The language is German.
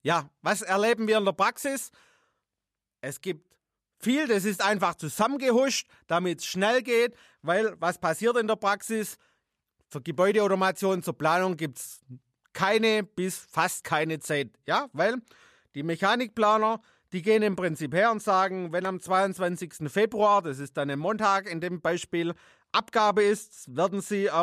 Ja, was erleben wir in der Praxis? Es gibt viel, das ist einfach zusammengehuscht, damit es schnell geht, weil was passiert in der Praxis? Zur Gebäudeautomation, zur Planung gibt es keine bis fast keine Zeit. Ja, weil die Mechanikplaner die gehen im Prinzip her und sagen, wenn am 22. Februar, das ist dann ein Montag in dem Beispiel, Abgabe ist, werden sie